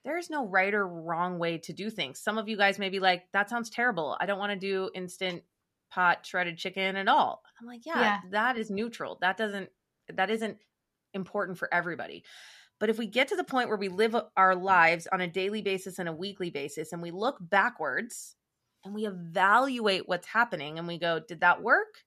there's no right or wrong way to do things some of you guys may be like that sounds terrible i don't want to do instant pot shredded chicken at all i'm like yeah, yeah that is neutral that doesn't that isn't important for everybody but if we get to the point where we live our lives on a daily basis and a weekly basis, and we look backwards and we evaluate what's happening and we go, did that work?